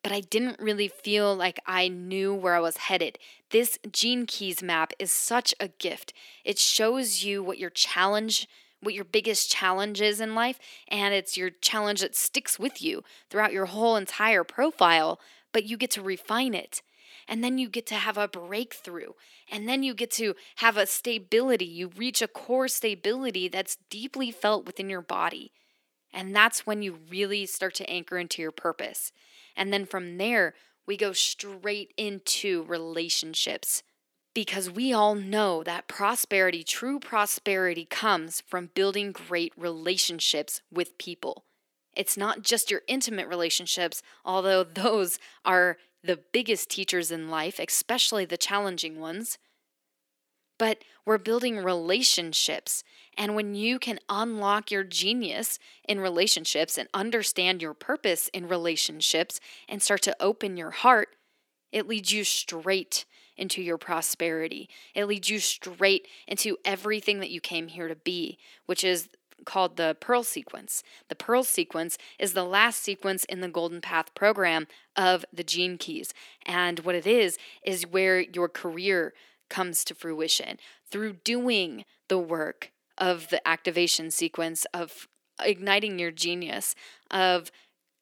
but I didn't really feel like I knew where I was headed. This Gene Keys map is such a gift. It shows you what your challenge, what your biggest challenge is in life, and it's your challenge that sticks with you throughout your whole entire profile, but you get to refine it. And then you get to have a breakthrough. And then you get to have a stability. You reach a core stability that's deeply felt within your body. And that's when you really start to anchor into your purpose. And then from there, we go straight into relationships. Because we all know that prosperity, true prosperity, comes from building great relationships with people. It's not just your intimate relationships, although those are the biggest teachers in life, especially the challenging ones. But we're building relationships. And when you can unlock your genius in relationships and understand your purpose in relationships and start to open your heart, it leads you straight into your prosperity. It leads you straight into everything that you came here to be, which is called the Pearl Sequence. The Pearl Sequence is the last sequence in the Golden Path program of the Gene Keys. And what it is, is where your career comes to fruition through doing the work. Of the activation sequence of igniting your genius, of